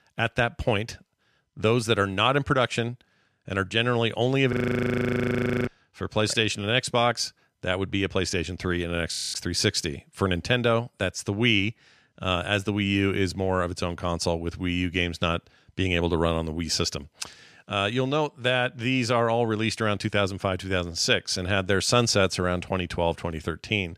at that point, those that are not in production. And are generally only available For PlayStation and Xbox, that would be a PlayStation 3 and an Xbox 360. For Nintendo, that's the Wii, uh, as the Wii U is more of its own console, with Wii U games not being able to run on the Wii system. Uh, you'll note that these are all released around 2005, 2006, and had their sunsets around 2012, 2013.